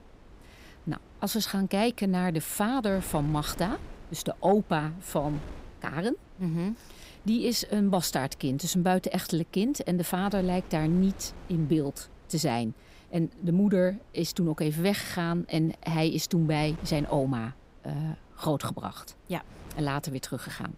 Nou, als we eens gaan kijken naar de vader van Magda, dus de opa van Karen. Mm-hmm. Die is een bastaardkind, dus een buitenechtelijk kind. En de vader lijkt daar niet in beeld te zijn. En de moeder is toen ook even weggegaan en hij is toen bij zijn oma gegaan. Uh, Grootgebracht. Ja. En later weer teruggegaan.